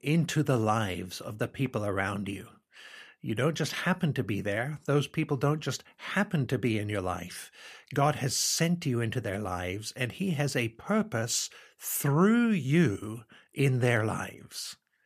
into the lives of the people around you. You don't just happen to be there. Those people don't just happen to be in your life. God has sent you into their lives, and He has a purpose through you in their lives.